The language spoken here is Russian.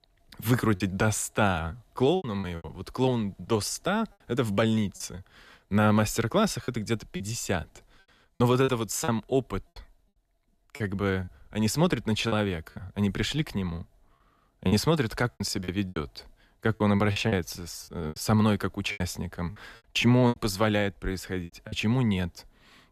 выкрутить до 100 клоуна моего. Вот клоун до 100 — это в больнице. На мастер-классах это где-то 50. Но вот это вот сам опыт, как бы они смотрят на человека, они пришли к нему, они смотрят, как он себя ведет, как он обращается с, со мной как участником, чему он позволяет происходить, а чему нет.